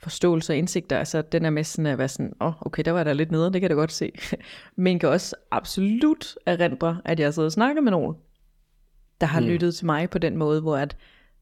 forståelse og indsigter, altså den er med af at være sådan, oh, okay, der var der lidt nede, og det kan du godt se. Men jeg kan også absolut erindre, at jeg har siddet og snakket med nogen, der har ja. lyttet til mig på den måde, hvor at